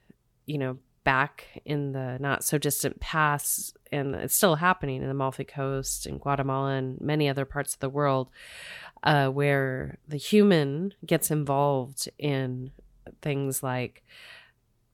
you know. Back in the not so distant past, and it's still happening in the Malfi Coast and Guatemala and many other parts of the world, uh, where the human gets involved in things like